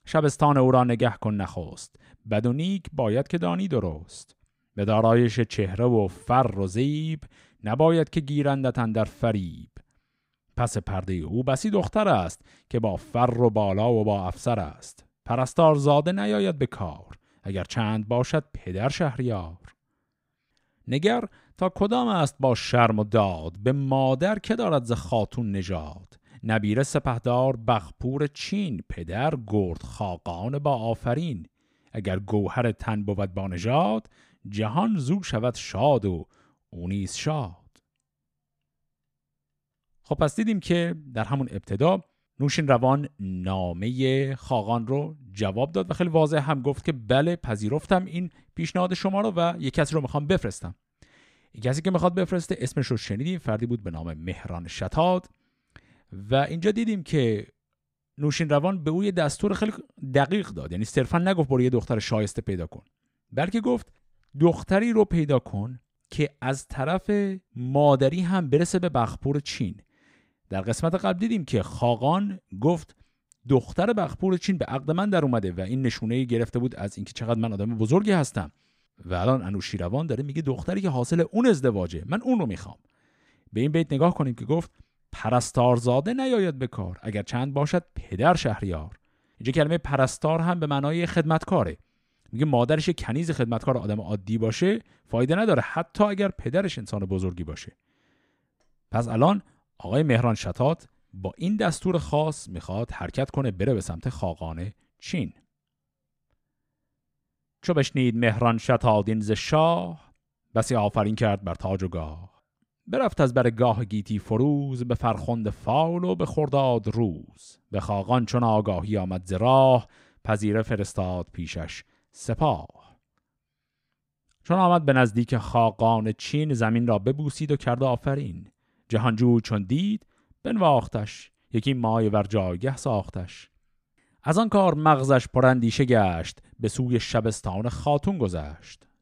شبستان او را نگه کن نخواست. بدونیک باید که دانی درست به دارایش چهره و فر و زیب نباید که گیرندتن در فریب پس پرده او بسی دختر است که با فر و بالا و با افسر است پرستار زاده نیاید به کار اگر چند باشد پدر شهریار نگر تا کدام است با شرم و داد به مادر که دارد ز خاتون نجات نبیر سپهدار بخپور چین پدر گرد خاقان با آفرین اگر گوهر تن بود با نجات جهان زو شود شاد و اونیز شاد خب پس دیدیم که در همون ابتدا نوشین روان نامه خاغان رو جواب داد و خیلی واضح هم گفت که بله پذیرفتم این پیشنهاد شما رو و یک کسی رو میخوام بفرستم یه کسی که میخواد بفرسته اسمش رو شنیدیم فردی بود به نام مهران شتاد و اینجا دیدیم که نوشین روان به او یه دستور خیلی دقیق داد یعنی صرفا نگفت برو یه دختر شایسته پیدا کن بلکه گفت دختری رو پیدا کن که از طرف مادری هم برسه به بخپور چین در قسمت قبل دیدیم که خاقان گفت دختر بخپور چین به عقد من در اومده و این نشونه گرفته بود از اینکه چقدر من آدم بزرگی هستم و الان انوشیروان داره میگه دختری که حاصل اون ازدواجه من اون رو میخوام به این بیت نگاه کنیم که گفت پرستار زاده نیاید به کار اگر چند باشد پدر شهریار اینجا کلمه پرستار هم به معنای خدمتکاره میگه مادرش کنیز خدمتکار آدم عادی باشه فایده نداره حتی اگر پدرش انسان بزرگی باشه پس الان آقای مهران شتاد با این دستور خاص میخواد حرکت کنه بره به سمت خاقان چین چو بشنید مهران شتاد این شاه بسی آفرین کرد بر تاج و گاه برفت از بر گیتی فروز به فرخوند فاول و به خرداد روز به خاقان چون آگاهی آمد زراح پذیره فرستاد پیشش سپاه چون آمد به نزدیک خاقان چین زمین را ببوسید و کرد آفرین جهانجو چون دید بنواختش یکی مای ور جایگه ساختش از آن کار مغزش پرندیشه گشت به سوی شبستان خاتون گذشت